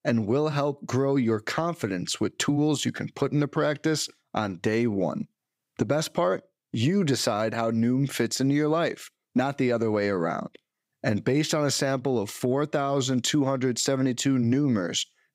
and will help grow your confidence with tools you can put into practice. On day one, the best part, you decide how Noom fits into your life, not the other way around. And based on a sample of